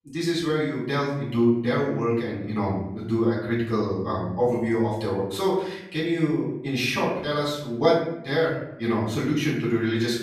this is where you delve into their work and you know do a critical um, overview of their work so can you in short tell us what their you know solution to the religious